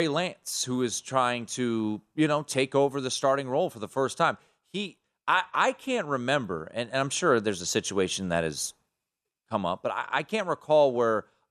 Lance, who is trying to you know take over the starting role for the first time? He, I, I can't remember, and, and I'm sure there's a situation that has come up, but I, I can't recall where